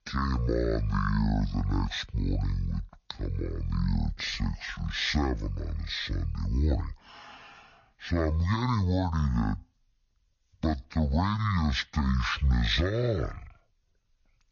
Came on the air the next morning. Would come on the air at six or seven on a Sunday morning. So I'm getting ready to, but the radio station is on,